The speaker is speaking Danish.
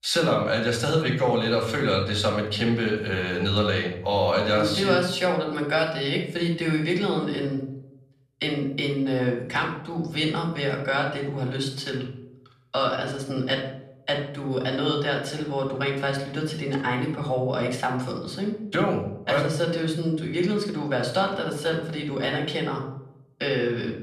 selvom at jeg stadigvæk går lidt og føler at det er som et kæmpe øh, nederlag. Og at jeg Men det er siger... jo også sjovt, at man gør det. ikke? Fordi det er jo i virkeligheden en, en, en øh, kamp, du vinder ved at gøre det, du har lyst til. Og altså sådan, at at du er nået til hvor du rent faktisk lytter til dine egne behov, og ikke samfundets, ikke? Jo. Altså, jeg... så det er jo sådan, du, i virkeligheden skal du være stolt af dig selv, fordi du anerkender øh,